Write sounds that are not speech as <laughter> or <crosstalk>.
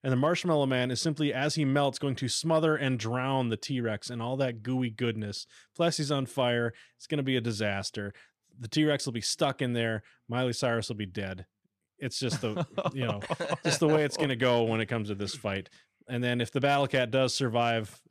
And the marshmallow man is simply as he melts going to smother and drown the T-Rex and all that gooey goodness. Plus he's on fire, it's gonna be a disaster. The T-Rex will be stuck in there. Miley Cyrus will be dead. It's just the <laughs> you know, just the way it's gonna go when it comes to this fight and then if the battle cat does survive